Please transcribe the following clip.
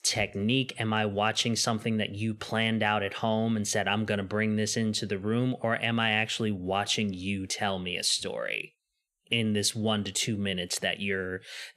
technique? Am I watching something that you planned out at home and said, I'm going to bring this into the room? Or am I actually watching you tell me a story? in this 1 to 2 minutes that you're